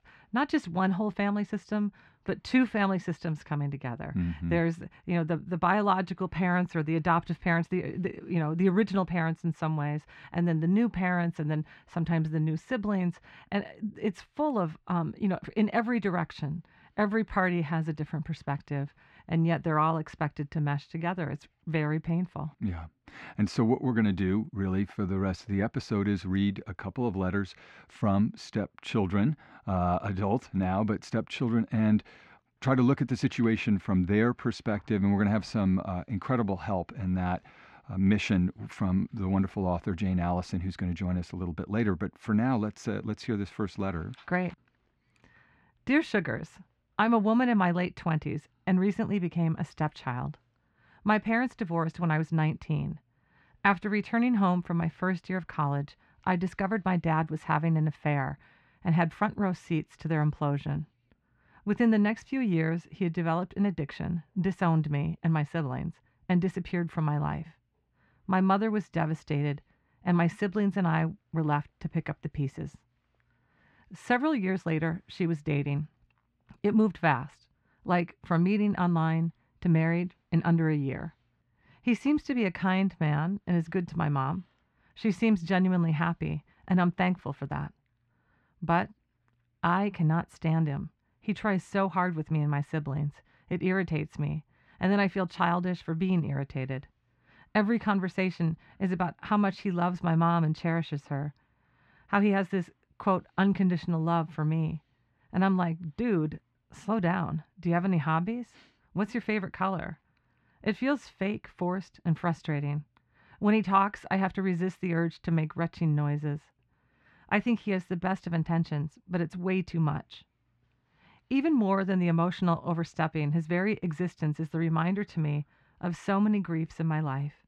not just one whole family system but two family systems coming together mm-hmm. there's you know the, the biological parents or the adoptive parents the, the you know the original parents in some ways and then the new parents and then sometimes the new siblings and it's full of um, you know in every direction Every party has a different perspective, and yet they're all expected to mesh together. It's very painful. Yeah. And so, what we're going to do really for the rest of the episode is read a couple of letters from stepchildren, uh, adult now, but stepchildren, and try to look at the situation from their perspective. And we're going to have some uh, incredible help in that uh, mission from the wonderful author Jane Allison, who's going to join us a little bit later. But for now, let's, uh, let's hear this first letter. Great. Dear Sugars, I'm a woman in my late 20s and recently became a stepchild. My parents divorced when I was 19. After returning home from my first year of college, I discovered my dad was having an affair and had front row seats to their implosion. Within the next few years, he had developed an addiction, disowned me and my siblings, and disappeared from my life. My mother was devastated, and my siblings and I were left to pick up the pieces. Several years later, she was dating. It moved fast, like from meeting online to married in under a year. He seems to be a kind man and is good to my mom. She seems genuinely happy and I'm thankful for that. But I cannot stand him. He tries so hard with me and my siblings. It irritates me, and then I feel childish for being irritated. Every conversation is about how much he loves my mom and cherishes her. How he has this quote unconditional love for me. And I'm like, dude, slow down. Do you have any hobbies? What's your favorite color? It feels fake, forced, and frustrating. When he talks, I have to resist the urge to make retching noises. I think he has the best of intentions, but it's way too much. Even more than the emotional overstepping, his very existence is the reminder to me of so many griefs in my life